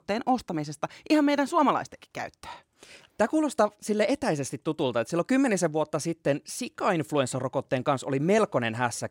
ostamisesta ihan meidän suomalaistenkin käyttöön. Tämä kuulostaa sille etäisesti tutulta, että silloin kymmenisen vuotta sitten sika-influenssarokotteen kanssa oli melkoinen